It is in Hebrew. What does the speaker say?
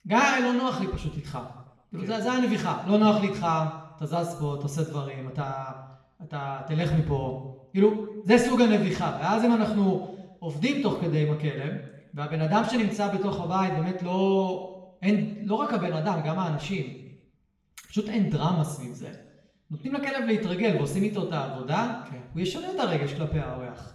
ג... לא נוח לי פשוט איתך. Okay. כאילו, זה היה נביחה. לא נוח okay. לי איתך, אתה זז פה, אתה עושה דברים, אתה, אתה תלך מפה. כאילו, זה סוג הנביחה. ואז אם אנחנו עובדים תוך כדי עם הכלב, והבן אדם שנמצא בתוך הבית, באמת לא... אין, לא רק הבן אדם, גם האנשים. פשוט אין דרמה סביב זה. נותנים לכלב להתרגל ועושים איתו את העבודה, כן. הוא ישנה את הרגש כלפי האורח.